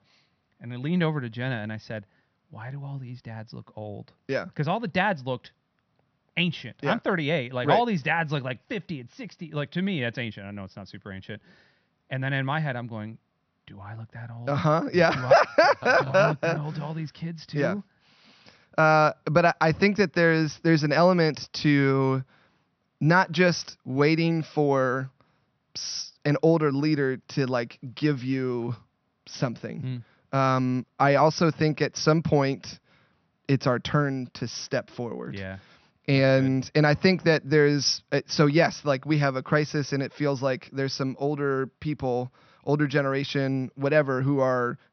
And I leaned over to Jenna and I said, "Why do all these dads look old?" Yeah. Cuz all the dads looked ancient. Yeah. I'm 38. Like right. all these dads look like 50 and 60. Like to me that's ancient. I know it's not super ancient. And then in my head I'm going, "Do I look that old?" Uh-huh. Yeah. Do I, uh, do I look that old to all these kids too. Yeah. Uh but I I think that there is there's an element to not just waiting for an older leader to like give you something mm. um i also think at some point it's our turn to step forward yeah and Good. and i think that there's so yes like we have a crisis and it feels like there's some older people Older generation, whatever who are